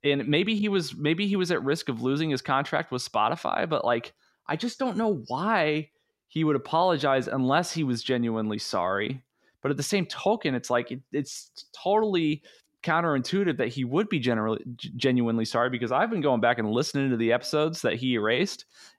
And maybe he was maybe he was at risk of losing his contract with Spotify, but like I just don't know why he would apologize unless he was genuinely sorry. But at the same token, it's like it, it's totally Counterintuitive that he would be generally genuinely sorry because I've been going back and listening to the episodes that he erased,